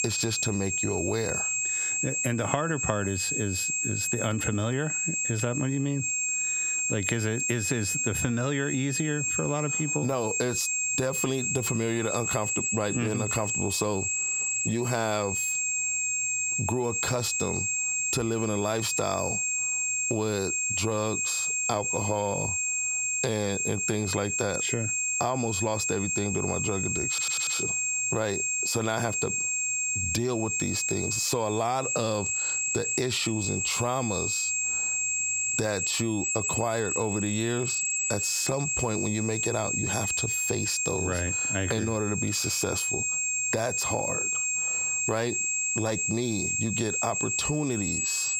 it's just to make you aware. And the harder part is is is the unfamiliar. Is that what you mean? Like is it is is the familiar easier for a lot of people? No, it's definitely the familiar the uncomfortable, right? Mm-hmm. Being uncomfortable. So, you have grew accustomed to living a lifestyle with drugs, alcohol, and and things like that. Sure, I almost lost everything due to my drug addiction, right? So now I have to deal with these things. So a lot of the issues and traumas that you acquired over the years at some point when you make it out you have to face those right. I agree. in order to be successful that's hard right like me you get opportunities